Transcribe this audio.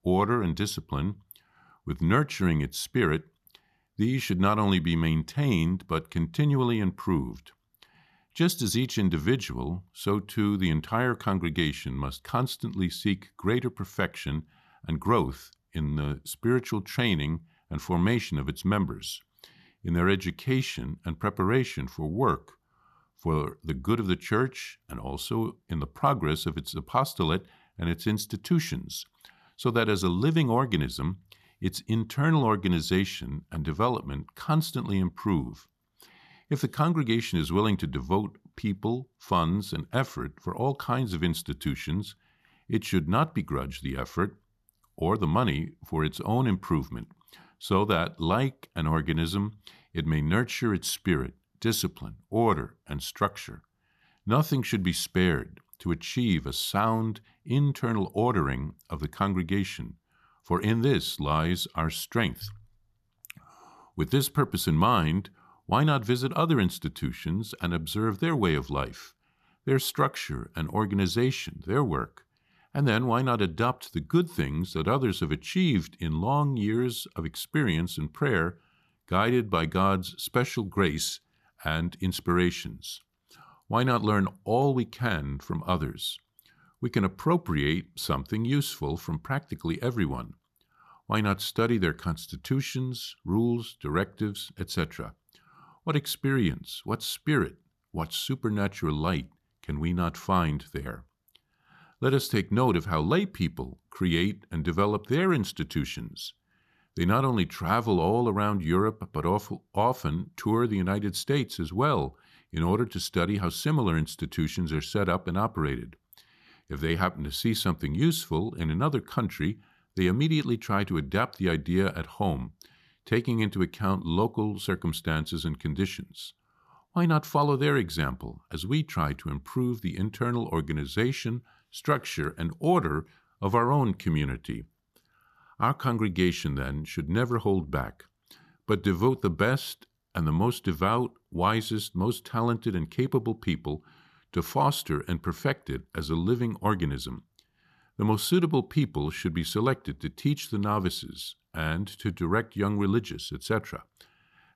order, and discipline, with nurturing its spirit. These should not only be maintained but continually improved. Just as each individual, so too the entire congregation must constantly seek greater perfection and growth in the spiritual training and formation of its members, in their education and preparation for work, for the good of the church, and also in the progress of its apostolate and its institutions, so that as a living organism, its internal organization and development constantly improve. If the congregation is willing to devote people, funds, and effort for all kinds of institutions, it should not begrudge the effort or the money for its own improvement, so that, like an organism, it may nurture its spirit, discipline, order, and structure. Nothing should be spared to achieve a sound internal ordering of the congregation. For in this lies our strength. With this purpose in mind, why not visit other institutions and observe their way of life, their structure and organization, their work? And then why not adopt the good things that others have achieved in long years of experience and prayer, guided by God's special grace and inspirations? Why not learn all we can from others? we can appropriate something useful from practically everyone why not study their constitutions rules directives etc what experience what spirit what supernatural light can we not find there let us take note of how lay people create and develop their institutions they not only travel all around europe but often tour the united states as well in order to study how similar institutions are set up and operated if they happen to see something useful in another country, they immediately try to adapt the idea at home, taking into account local circumstances and conditions. Why not follow their example as we try to improve the internal organization, structure, and order of our own community? Our congregation, then, should never hold back, but devote the best and the most devout, wisest, most talented, and capable people. To foster and perfect it as a living organism. The most suitable people should be selected to teach the novices and to direct young religious, etc.